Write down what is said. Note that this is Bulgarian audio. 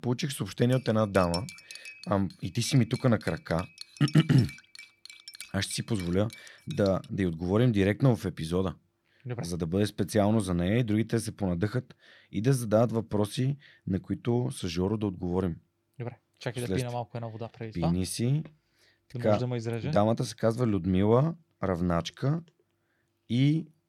получих съобщение от една дама, ам, и ти си ми тук на крака, аз ще си позволя да, да й отговорим директно в епизода. Добре. За да бъде специално за нея и другите се понадъхат и да зададат въпроси, на които с Жоро да отговорим. Добре, чакай да пина малко една вода Пини си. Така, може да му дамата се казва Людмила Равначка и,